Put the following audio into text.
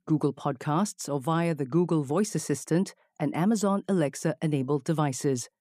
Google Podcasts, or via the Google Voice Assistant and Amazon Alexa enabled devices.